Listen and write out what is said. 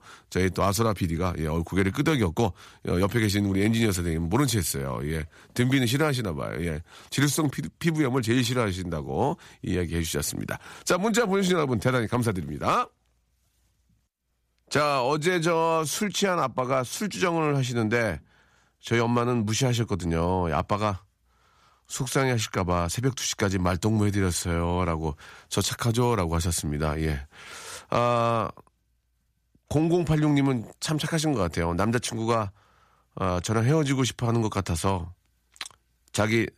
저희 또 아소라 PD가, 얼굴 예, 고개를 끄덕였고, 옆에 계신 우리 엔지니어 선생님은 모른 채 했어요. 예. 든비는 싫어하시나 봐요. 예. 지루성 피부염을 제일 싫어하신다고, 이야기 해주셨습니다. 자, 문자 보내주신 여러분, 대단히 감사드립니다. 자, 어제 저술 취한 아빠가 술주정을 하시는데, 저희 엄마는 무시하셨거든요. 아빠가 속상해 하실까봐 새벽 2시까지 말 동무 해드렸어요. 라고, 저 착하죠. 라고 하셨습니다. 예. 아 0086님은 참 착하신 것 같아요. 남자친구가, 어, 아, 저랑 헤어지고 싶어 하는 것 같아서, 자기